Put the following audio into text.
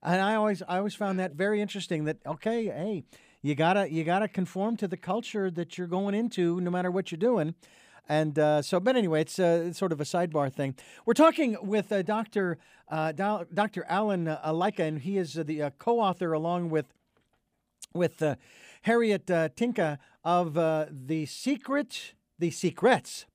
And I always I always found that very interesting. That okay, hey, you gotta you gotta conform to the culture that you're going into, no matter what you're doing. And uh, so, but anyway, it's uh, sort of a sidebar thing. We're talking with uh, uh, Doctor Doctor Alan Leica, and he is uh, the uh, co-author along with with uh, Harriet uh, Tinka of uh, the Secret, the Secrets